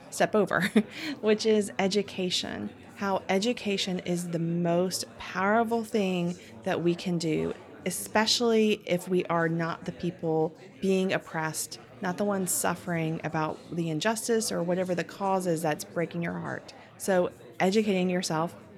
step over, which is education. How education is the most powerful thing that we can do, especially if we are not the people being oppressed, not the ones suffering about the injustice or whatever the cause is that's breaking your heart. So, educating yourself